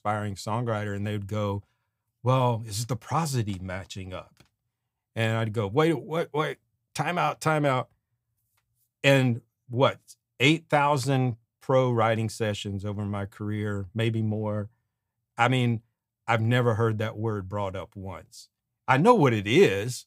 songwriter and they would go, Well, is it the prosody matching up? And I'd go, wait, what, what? Time out, Timeout. And what? Eight thousand pro writing sessions over my career, maybe more. I mean, I've never heard that word brought up once. I know what it is,